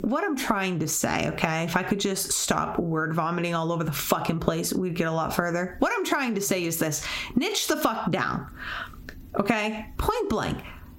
what I'm trying to say, okay? If I could just stop word vomiting all over the fucking place, we'd get a lot further. What I'm trying to say is this. Niche the fuck down. Okay? Point blank.